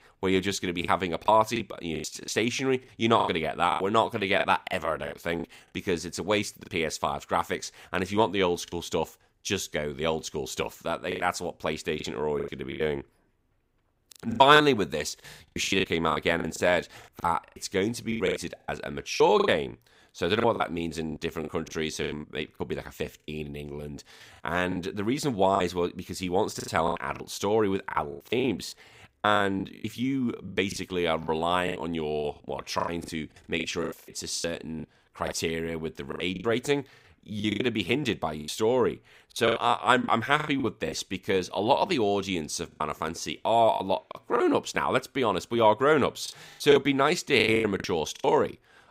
where you're just going to be having a party, but you're st- stationary. You're not going to get that. We're not going to get that ever, I don't think, because it's a waste of the PS5's graphics. And if you want the old school stuff, just go the old school stuff. That, I think that's what PlayStation are always going to be doing. And finally, with this, Yoshida came out again and said that it's going to be rated as a mature game so i don't know what that means in different countries. So it could be like a 15 in england. and the reason why is well, because he wants to tell an adult story with adult themes. and if you basically are relying on your, well trying to make sure it fits a certain criteria with the age rating, you're going to be hindered by your story. so I, I'm, I'm happy with this because a lot of the audience of of fantasy are a lot of grown-ups. now, let's be honest, we are grown-ups. so it would be nice to hear a mature story